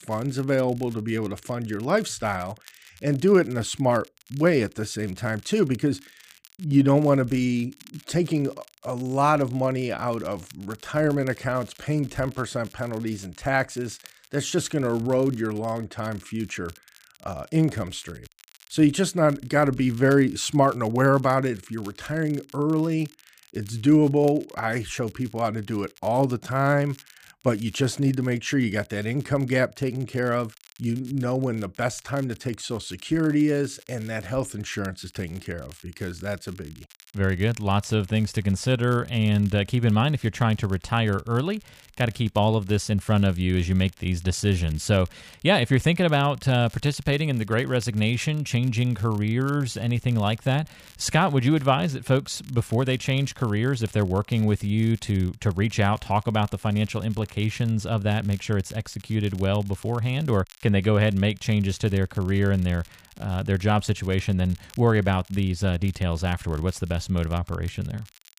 funds available to be able to fund your lifestyle and do it in a smart way at the same time, too, because you don't want to be taking a lot of money out of retirement accounts, paying 10% penalties and taxes. That's just going to erode your long time future uh, income stream. So you just not got to be very smart and aware about it. If you're retiring early, it's doable. I show people how to do it all the time, but you just need to make sure you got that income gap taken care of. You know when the best time to take Social Security is, and that health insurance is taken care of because that's a biggie very good lots of things to consider and uh, keep in mind if you're trying to retire early got to keep all of this in front of you as you make these decisions so yeah if you're thinking about uh, participating in the great resignation changing careers anything like that scott would you advise that folks before they change careers if they're working with you to to reach out talk about the financial implications of that make sure it's executed well beforehand or can they go ahead and make changes to their career and their uh, their job situation then worry about these uh, details afterward what's the best mode of operation there